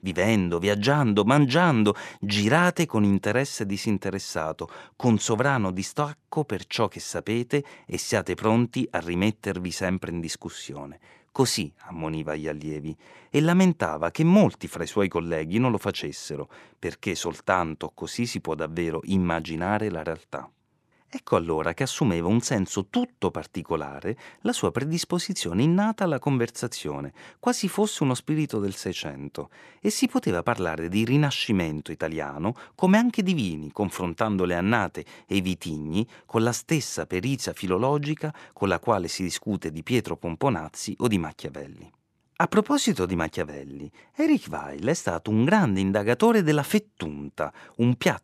Vivendo, viaggiando, mangiando. Girate con interesse disinteressato, con sovrano distacco per ciò che sapete e siate pronti a rimettervi sempre in discussione. Così ammoniva gli allievi, e lamentava che molti fra i suoi colleghi non lo facessero, perché soltanto così si può davvero immaginare la realtà. Ecco allora che assumeva un senso tutto particolare la sua predisposizione innata alla conversazione, quasi fosse uno spirito del Seicento, e si poteva parlare di rinascimento italiano come anche di vini, confrontando le annate e i vitigni con la stessa perizia filologica con la quale si discute di Pietro Pomponazzi o di Machiavelli. A proposito di Machiavelli, Eric Weil è stato un grande indagatore della fettunta, un